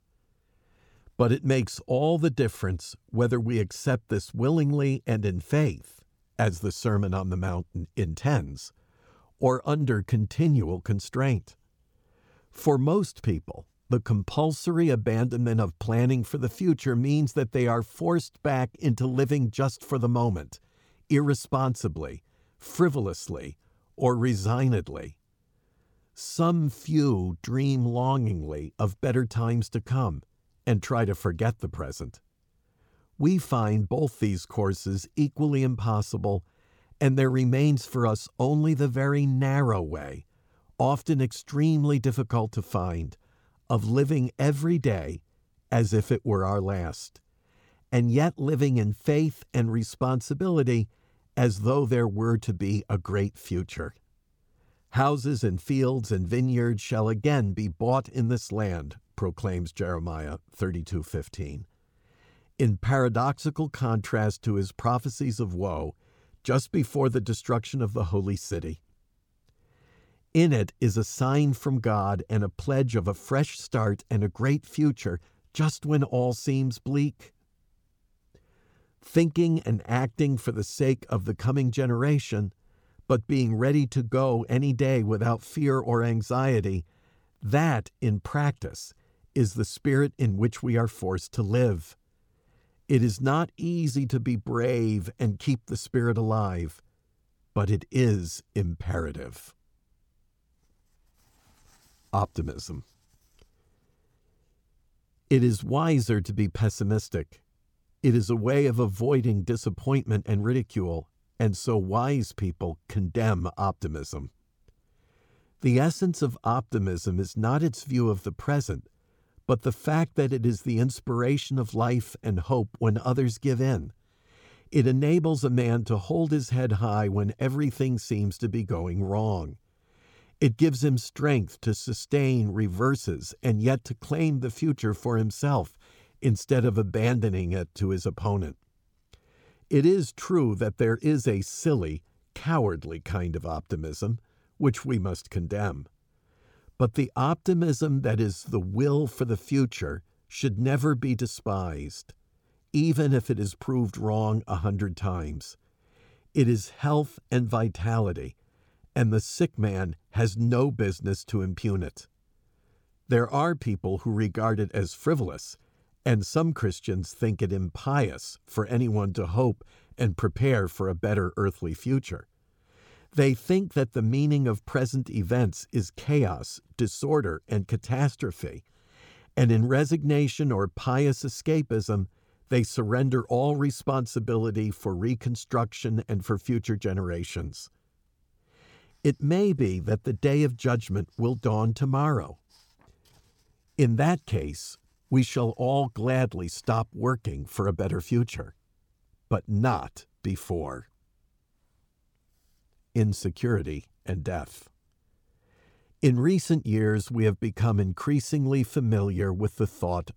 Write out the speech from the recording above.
6:34 But it makes all the difference whether we accept this willingly and in faith as the sermon on the mountain intends or under continual constraint For most people the compulsory abandonment of planning for the future means that they are forced back into living just for the moment irresponsibly frivolously or resignedly some few dream longingly of better times to come and try to forget the present. We find both these courses equally impossible, and there remains for us only the very narrow way, often extremely difficult to find, of living every day as if it were our last, and yet living in faith and responsibility as though there were to be a great future. Houses and fields and vineyards shall again be bought in this land proclaims Jeremiah 32:15 in paradoxical contrast to his prophecies of woe just before the destruction of the holy city in it is a sign from God and a pledge of a fresh start and a great future just when all seems bleak thinking and acting for the sake of the coming generation but being ready to go any day without fear or anxiety, that, in practice, is the spirit in which we are forced to live. It is not easy to be brave and keep the spirit alive, but it is imperative. Optimism It is wiser to be pessimistic, it is a way of avoiding disappointment and ridicule. And so, wise people condemn optimism. The essence of optimism is not its view of the present, but the fact that it is the inspiration of life and hope when others give in. It enables a man to hold his head high when everything seems to be going wrong. It gives him strength to sustain reverses and yet to claim the future for himself instead of abandoning it to his opponent. It is true that there is a silly, cowardly kind of optimism, which we must condemn. But the optimism that is the will for the future should never be despised, even if it is proved wrong a hundred times. It is health and vitality, and the sick man has no business to impugn it. There are people who regard it as frivolous and some Christians think it impious for anyone to hope and prepare for a better earthly future. They think that the meaning of present events is chaos, disorder, and catastrophe, and in resignation or pious escapism, they surrender all responsibility for reconstruction and for future generations. It may be that the day of judgment will dawn tomorrow. In that case, we shall all gladly stop working for a better future, but not before. Insecurity and Death In recent years we have become increasingly familiar with the thought